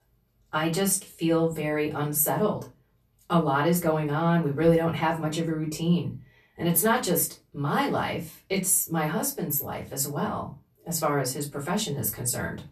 I just feel very unsettled. A lot is going on. We really don't have much of a routine. And it's not just my life, it's my husband's life as well. As far as his profession is concerned,